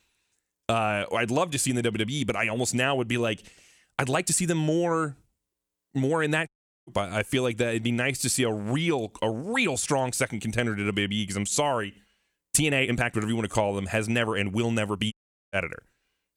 uh, i'd love to see in the wwe but i almost now would be like i'd like to see them more more in that group i, I feel like that it'd be nice to see a real a real strong second contender to wwe because i'm sorry tna impact whatever you want to call them has never and will never be competitor